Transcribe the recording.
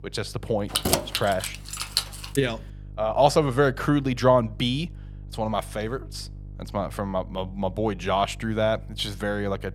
which that's the point it's trash Yeah. Uh, also have a very crudely drawn b it's one of my favorites that's my from my, my, my boy josh drew that it's just very like a